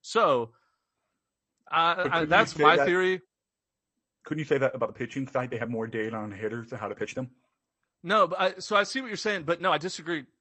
so, uh, I, that's my that, theory. Couldn't you say that about the pitching side? They have more data on hitters and how to pitch them? No. but I, So, I see what you're saying. But, no, I disagree